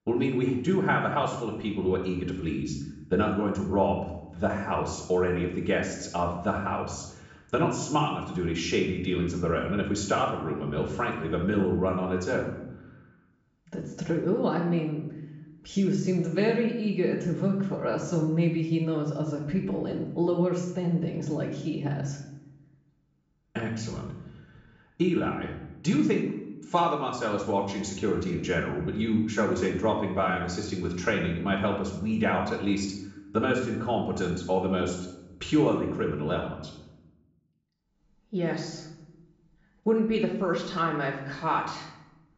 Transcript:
will mean we do have a house full of people who are eager to please. They're not going to rob the house or any of the guests of the house. They're not smart enough to do any shady dealings of their own. And if we start a rumor mill, frankly, the mill will run on its own. That's true. I mean,. Hugh seemed very eager to work for us, so maybe he knows other people in lower standings like he has. Excellent. Eli, do you think Father Marcellus watching security in general, but you, shall we say, dropping by and assisting with training, might help us weed out at least the most incompetent or the most purely criminal elements? Yes. Wouldn't be the first time I've caught